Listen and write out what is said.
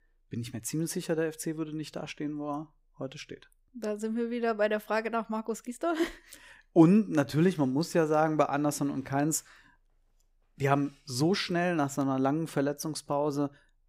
bin ich mir ziemlich sicher, der FC würde nicht dastehen, wo er heute steht. Da sind wir wieder bei der Frage nach Markus Giester. Und natürlich, man muss ja sagen, bei Anderson und Keins, die haben so schnell nach so einer langen Verletzungspause